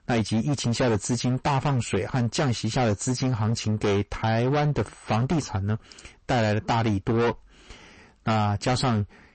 那以及疫情下的资金大放水和降息下的资金行情，给台湾的房地产呢带来了大力多。那加上